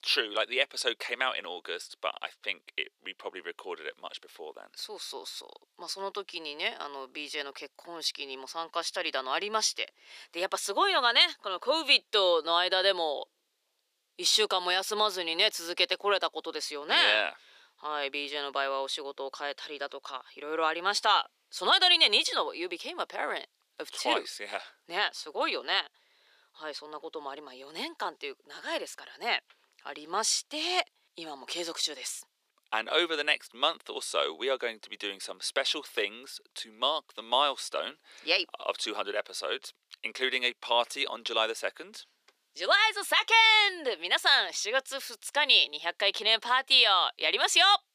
ぐらいは経ってはいたと。まあその時にねあの BJ の結婚式にも参加したりだのありましてでやっぱすごいのがねこの COVID の間でも一週間も休まずにね続けてこれたことですよね。Yeah. はい、B.J. の場合はお仕事を変えたりだとかいろいろありました。その間にね、ニチの指揮権は Parent。t w i ね、すごいよね。はい、そんなこともありま、四年間っていう長いですからね。ありまして、今も継続中です。And over the next month or so, we are going to be doing some special things to mark the milestone of 200 episodes, including a party on July the second. July 皆さん4月2日に200回記念パーティーをやりますよ